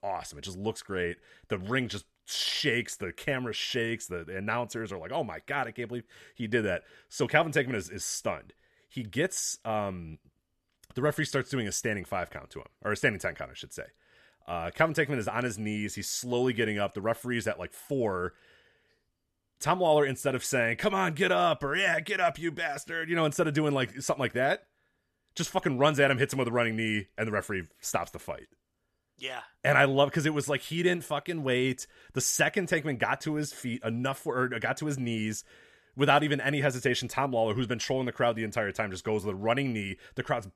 awesome. It just looks great. The ring just shakes. The camera shakes. The announcers are like, oh my God, I can't believe he did that. So Calvin Tankman is, is stunned. He gets, um, the referee starts doing a standing five count to him, or a standing ten count, I should say. Uh Calvin Tankman is on his knees; he's slowly getting up. The referee's at like four. Tom Waller, instead of saying "Come on, get up!" or "Yeah, get up, you bastard," you know, instead of doing like something like that, just fucking runs at him, hits him with a running knee, and the referee stops the fight. Yeah, and I love because it was like he didn't fucking wait. The second Tankman got to his feet enough, for, or got to his knees. Without even any hesitation, Tom Lawler, who's been trolling the crowd the entire time, just goes with a running knee. The crowd's